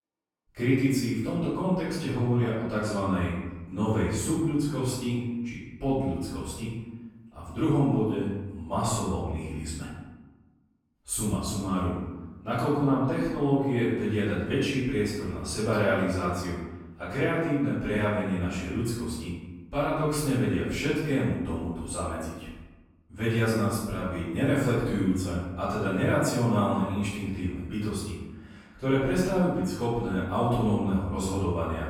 Kritici v tomto kontexte hovoria o tzv. novej subľudskosti či podľudskosti a v druhom bode o masovom nihilizme. Suma sumárum, nakoľko nám technológie vedia dať väčší priestor na sebarealizáciu a kreatívne prejavenie našej ľudskosti, paradoxne vedia všetkému tomuto zamedziť. Vedia z nás spraviť nereflektujúce a teda neracionálne inštinktívne bytosti, ktoré prestávajú byť schopné autonómneho rozhodovania